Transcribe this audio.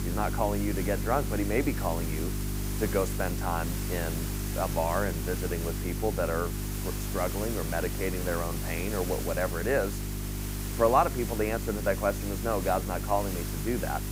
He's not calling you to get drunk, but He may be calling you to go spend time in a bar and visiting with people that are struggling or medicating their own pain or whatever it is. For a lot of people, the answer to that question is no, God's not calling me to do that.